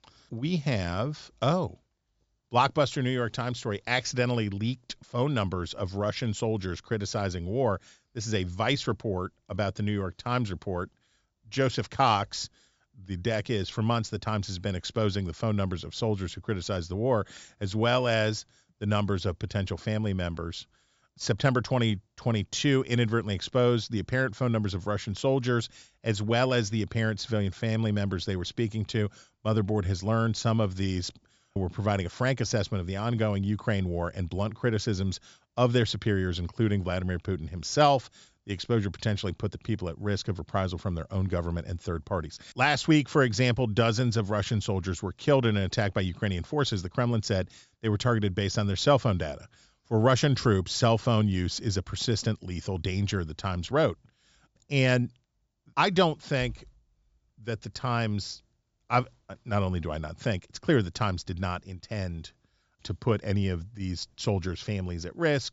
We have, oh. Blockbuster New York Times story accidentally leaked phone numbers of Russian soldiers criticizing war. This is a Vice report about the New York Times report. Joseph Cox, the deck is, for months, the Times has been exposing the phone numbers of soldiers who criticized the war, as well as the numbers of potential family members. September 2022 inadvertently exposed the apparent phone numbers of Russian soldiers, as well as the apparent civilian family members they were speaking to. Motherboard has learned some of these. Were providing a frank assessment of the ongoing Ukraine war and blunt criticisms of their superiors, including Vladimir Putin himself. The exposure potentially put the people at risk of reprisal from their own government and third parties. Last week, for example, dozens of Russian soldiers were killed in an attack by Ukrainian forces. The Kremlin said they were targeted based on their cell phone data. For Russian troops, cell phone use is a persistent lethal danger. The Times wrote, and I don't think that the Times. I've, not only do i not think it's clear the times did not intend to put any of these soldiers' families at